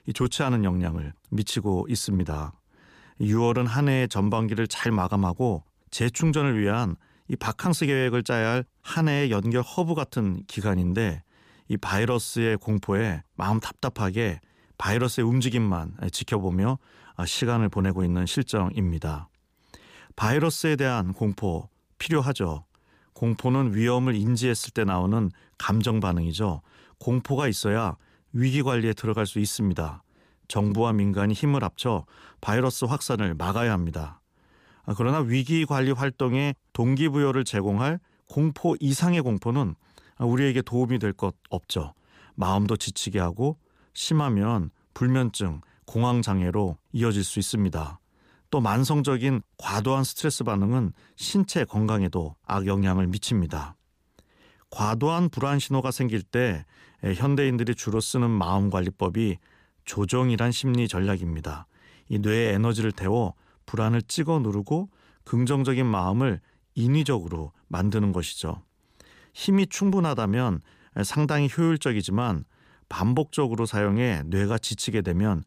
좋지 않은 영향을 미치고 있습니다. 6월은 한 해의 전반기를 잘 마감하고 재충전을 위한 이 바캉스 계획을 짜야 할한 해의 연결 허브 같은 기간인데 이 바이러스의 공포에 마음 답답하게 바이러스의 움직임만 지켜보며 시간을 보내고 있는 실정입니다. 바이러스에 대한 공포 필요하죠. 공포는 위험을 인지했을 때 나오는 감정 반응이죠. 공포가 있어야 위기관리에 들어갈 수 있습니다. 정부와 민간이 힘을 합쳐 바이러스 확산을 막아야 합니다. 그러나 위기관리 활동에 동기부여를 제공할 공포 이상의 공포는 우리에게 도움이 될것 없죠. 마음도 지치게 하고 심하면 불면증, 공황장애로 이어질 수 있습니다. 또 만성적인 과도한 스트레스 반응은 신체 건강에도 악영향을 미칩니다. 과도한 불안 신호가 생길 때 현대인들이 주로 쓰는 마음 관리법이 조정이란 심리 전략입니다. 이 뇌에 에너지를 태워 불안을 찍어 누르고 긍정적인 마음을 인위적으로 만드는 것이죠. 힘이 충분하다면 상당히 효율적이지만 반복적으로 사용해 뇌가 지치게 되면